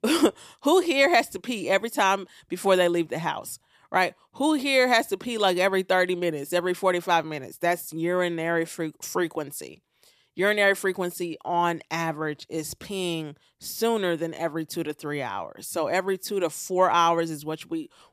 Who here has to pee every time before they leave the house? Right? Who here has to pee like every 30 minutes, every 45 minutes? That's urinary fre- frequency urinary frequency on average is peeing sooner than every two to three hours so every two to four hours is what we